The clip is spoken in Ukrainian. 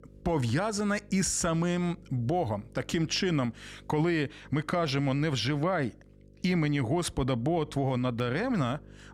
Пов'язана із самим Богом. Таким чином, коли ми кажемо не вживай імені Господа Бога Твого надаремна,